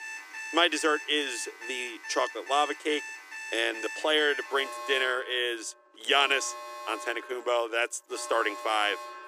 My dessert is the chocolate lava cake, and the player to bring to dinner is Giannis on Tenekumbo. that's the starting five